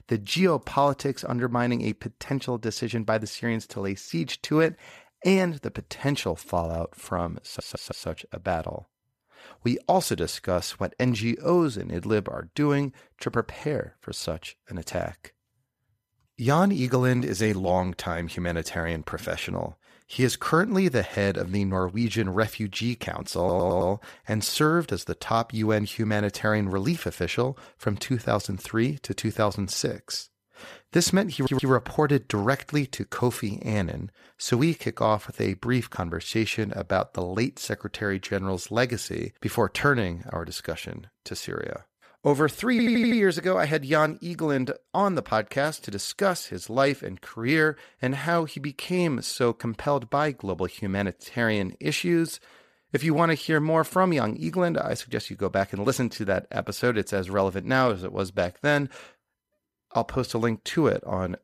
the geopolitics undermining a potential decision by the Syrians to lay siege to it and the potential fallout from such a battle we also discuss what ngos in idlib are doing to prepare for such an attack jan egeland is a long-time humanitarian professional he is currently the head of the norwegian refugee council and served as the top un humanitarian relief official from 2003 to 2006 this meant he reported directly to Kofi Annan. So we kick off with a brief conversation about the late Secretary General's legacy before turning our discussion to Syria. Over three years ago, I had Jan Eagland on the podcast to discuss his life and career and how he became so compelled by global humanitarian issues. If you want to hear more from Jan Eagland, I suggest you go back and listen to that episode. It's as relevant now as it was back then. I'll post a link to it on